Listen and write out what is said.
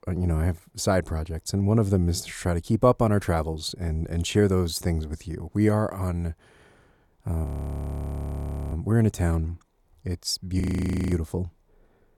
you know, I have side projects, and one of them is to try to keep up on our travels and and share those things with you. We are on um, we're in a town, it's beautiful.